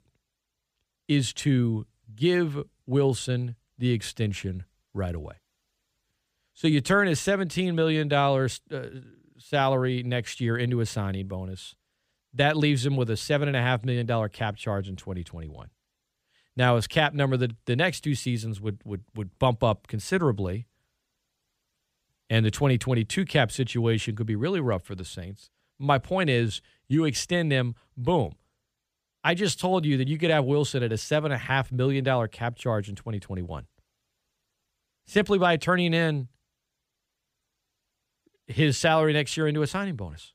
is to give Wilson the extension right away. So you turn his seventeen million dollars. salary next year into a signing bonus. That leaves him with a seven and a half million dollar cap charge in 2021. Now his cap number the, the next two seasons would would would bump up considerably and the 2022 cap situation could be really rough for the Saints. My point is you extend them, boom. I just told you that you could have Wilson at a $7.5 million cap charge in 2021. Simply by turning in his salary next year into a signing bonus.